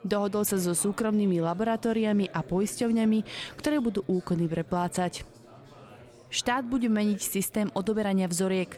Dohodol sa so súkromnými laboratóriami a poisťovňami, ktoré budú úkony preplácať. Štát bude meniť systém odoberania vzoriek.